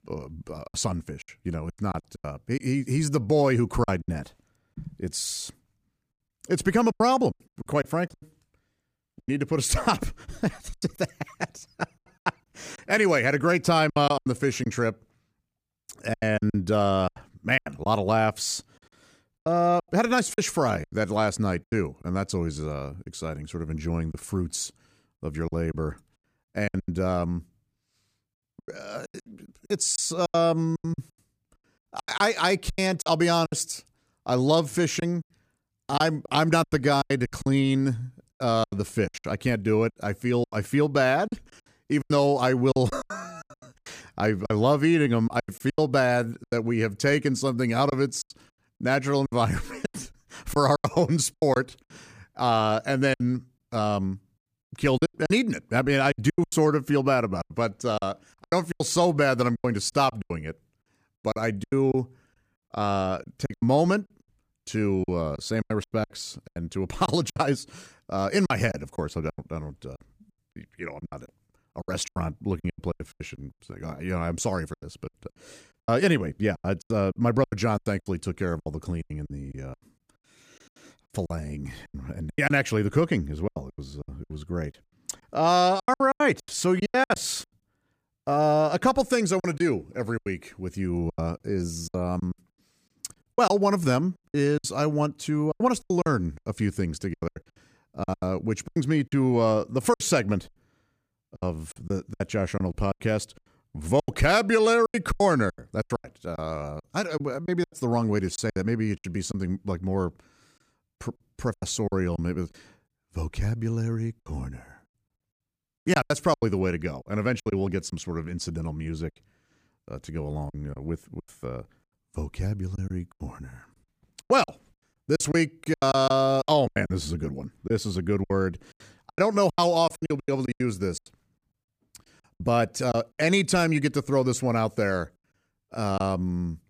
a, a sunfish. You know, it's not uh, he, he he's the boy who cried net. It's it's become a problem. Quite frankly, we need to put a stop to that. anyway, had a great time uh, on the fishing trip, and uh, man, a lot of laughs. Uh, had a nice fish fry that last night too, and that's always uh, exciting. Sort of enjoying the fruits of your labor, and um, uh, it's um, I, I, I can't. I'll be honest. I love fishing. I'm I'm not the guy to clean. Uh, the fish. I can't do it. I feel I feel bad, even though I will. I, I love eating them. I feel bad that we have taken something out of its natural environment for our own sport uh, and then um, killed it and eaten it. I mean, I do sort of feel bad about it, but uh, I don't feel so bad that I'm going to stop doing it. But I do uh, take a moment to uh, say my respects and to apologize. Uh, in my head, of course. I don't. I don't. Uh, you know, I'm not at a restaurant looking at a plate of fish and saying, "You know, I'm sorry for this." But uh, uh, anyway, yeah, it's uh, my brother John. Thankfully, took care of all the cleaning and the uh, filleting and, and and actually the cooking as well. It was uh, it was great. Uh, all right, so yes, uh, a couple things I want to do every week with you uh, is um, well, one of them is I want to I want us to learn a few things together. Uh, which brings me to uh, the first segment of the, that Josh Arnold podcast, Vocabulary Corner. That's right. Uh, I, maybe that's the wrong way to say that. Maybe it should be something like more pr- professorial. Maybe Vocabulary Corner. Yeah, that's probably the way to go. And eventually we'll get some sort of incidental music uh, to go along uh, with, with uh, Vocabulary Corner. Well,. This week, uh, oh man, this is a good one. This is a good word. I don't know how often you'll be able to use this, but uh, anytime you get to throw this one out there, um,